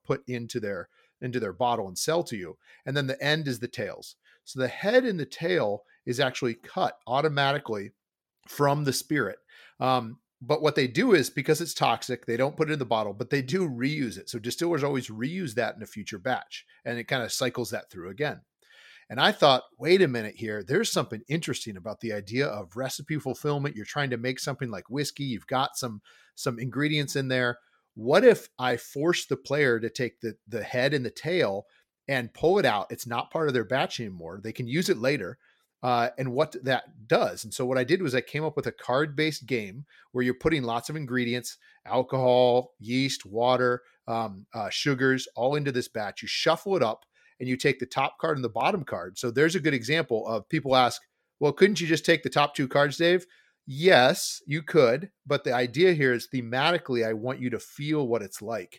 put into their into their bottle and sell to you and then the end is the tails so the head and the tail is actually cut automatically from the spirit. Um, but what they do is because it's toxic, they don't put it in the bottle, but they do reuse it. So distillers always reuse that in a future batch and it kind of cycles that through again. And I thought, wait a minute here, there's something interesting about the idea of recipe fulfillment. You're trying to make something like whiskey, you've got some some ingredients in there. What if I force the player to take the the head and the tail and pull it out? It's not part of their batch anymore. They can use it later. Uh, and what that does. And so, what I did was, I came up with a card based game where you're putting lots of ingredients alcohol, yeast, water, um, uh, sugars all into this batch. You shuffle it up and you take the top card and the bottom card. So, there's a good example of people ask, well, couldn't you just take the top two cards, Dave? Yes, you could. But the idea here is thematically, I want you to feel what it's